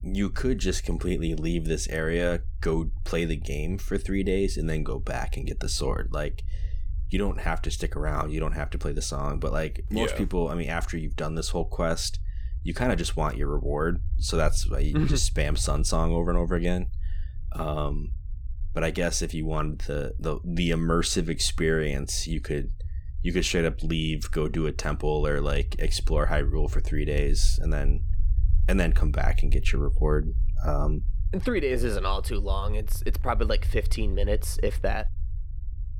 you could just completely leave this area, go play the game for 3 days and then go back and get the sword. Like you don't have to stick around, you don't have to play the song, but like most yeah. people, I mean after you've done this whole quest, you kind of just want your reward, so that's why you just spam sun song over and over again. Um but I guess if you wanted the, the the immersive experience, you could, you could straight up leave, go do a temple or like explore Hyrule for three days, and then, and then come back and get your reward. Um, and three days isn't all too long. It's it's probably like fifteen minutes, if that.